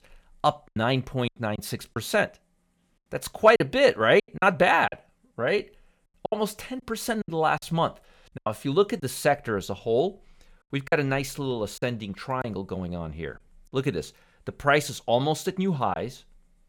Up 9.96%. That's quite a bit, right? Not bad, right? Almost 10% in the last month. Now, if you look at the sector as a whole, we've got a nice little ascending triangle going on here. Look at this. The price is almost at new highs.